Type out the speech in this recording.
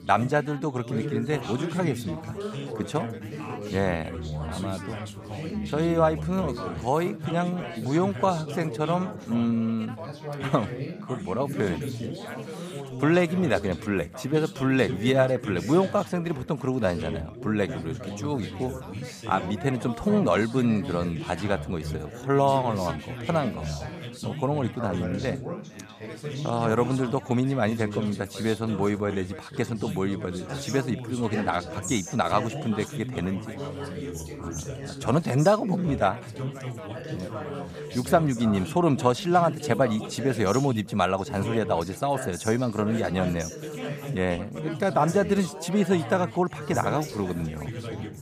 남자들도 그렇게 느끼는데 오죽하겠습니까? 그렇죠? 예. 아마도 저희 와이프는 거의 그냥 무용과 학생처럼 음 그걸 뭐라고 표현해야 되지? 블랙입니다. 그냥 블랙. 집에서 블랙, 위아래 블랙. 무용과 학생들이 보통 그러고 다니잖아요. 블랙으로 이렇게 쭉 입고 아, 밑에는 좀통 넓은 그런 바지 같은 거 있어요. 헐렁헐렁한 거. 편한 거. 뭐 그런 걸 입고 다니는데 어, 여러분들도 고민이 많이 될 겁니다. 집에서는 뭐 입어야 되지, 밖에서는 또뭘 뭐 입어야 되지. 집에서 입는 거 그냥 나, 밖에 입고 나가고 싶은데 그게 되는지. 어, 저는 된다고 봅니다. 예. 6362님 소름 저 신랑한테 제발 이 집에서 여름 옷 입지 말라고 잔소리하다 어제 싸웠어요. 저희만 그러는 게 아니었네요. 예. 그러니까 남자들은 집에서 입다가 그걸 밖에 나가고 그러거든요.